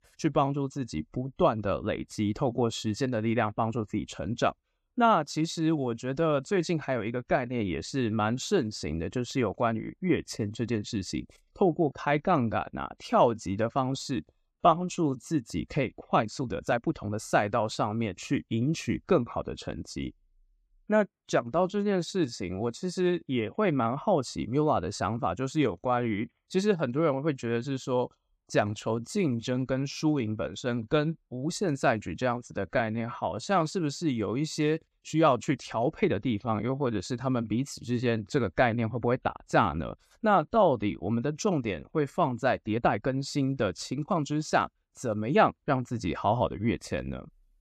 ，去帮助自己不断的累积，透过时间的力量帮助自己成长。那其实我觉得最近还有一个概念也是蛮盛行的，就是有关于跃迁这件事情，透过开杠杆啊、跳级的方式，帮助自己可以快速的在不同的赛道上面去赢取更好的成绩。那讲到这件事情，我其实也会蛮好奇 Mila 的想法，就是有关于，其实很多人会觉得是说，讲求竞争跟输赢本身，跟无限赛局这样子的概念，好像是不是有一些需要去调配的地方，又或者是他们彼此之间这个概念会不会打架呢？那到底我们的重点会放在迭代更新的情况之下，怎么样让自己好好的跃迁呢？